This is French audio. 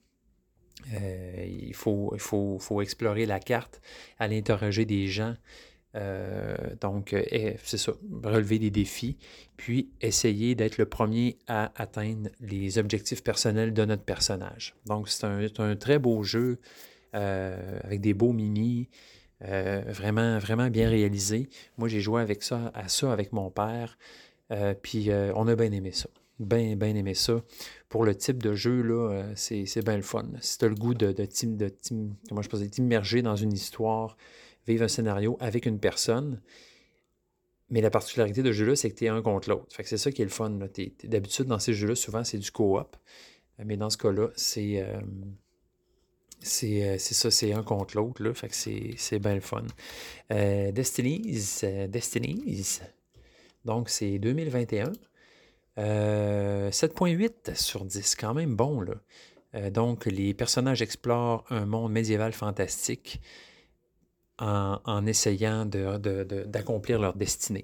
euh, il, faut, il faut, faut explorer la carte, aller interroger des gens, euh, donc euh, c'est ça, relever des défis, puis essayer d'être le premier à atteindre les objectifs personnels de notre personnage. Donc c'est un, c'est un très beau jeu euh, avec des beaux mini. Euh, vraiment, vraiment bien réalisé. Moi, j'ai joué avec ça à ça avec mon père. Euh, puis euh, on a bien aimé ça. Ben, bien aimé ça. Pour le type de jeu, là c'est, c'est bien le fun. Là. Si t'as le goût de, de team, de team, je pense, dans une histoire, vivre un scénario avec une personne. Mais la particularité de ce jeu-là, c'est que tu es un contre l'autre. Fait que c'est ça qui est le fun. Là. T'es, t'es, d'habitude, dans ces jeux-là, souvent, c'est du co-op. Mais dans ce cas-là, c'est.. Euh, c'est, c'est ça, c'est un contre l'autre, ça fait que c'est, c'est bien le fun. Euh, Destinies, Destinies, donc c'est 2021, euh, 7.8 sur 10, quand même bon. Là. Euh, donc les personnages explorent un monde médiéval fantastique en, en essayant de, de, de, d'accomplir leur